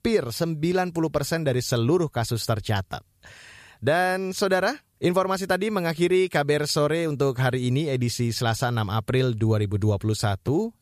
90% dari seluruh kasus tercatat. Dan Saudara Informasi tadi mengakhiri kabar sore untuk hari ini edisi Selasa 6 April